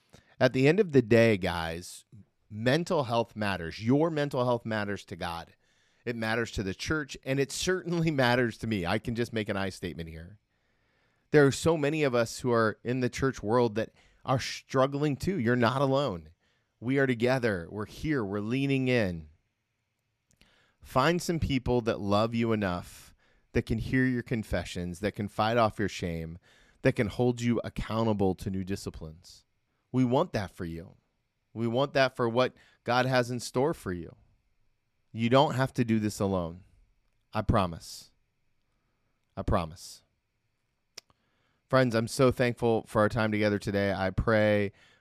At the end of the day, guys, mental health matters. Your mental health matters to God it matters to the church and it certainly matters to me i can just make an eye statement here there are so many of us who are in the church world that are struggling too you're not alone we are together we're here we're leaning in find some people that love you enough that can hear your confessions that can fight off your shame that can hold you accountable to new disciplines we want that for you we want that for what god has in store for you you don't have to do this alone i promise i promise friends i'm so thankful for our time together today i pray